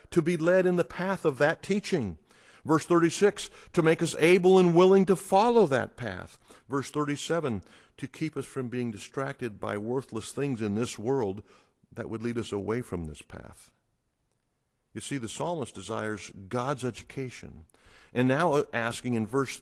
to be led in the path of that teaching. Verse 36, to make us able and willing to follow that path. Verse 37, to keep us from being distracted by worthless things in this world that would lead us away from this path. You see, the psalmist desires God's education. And now, asking in verse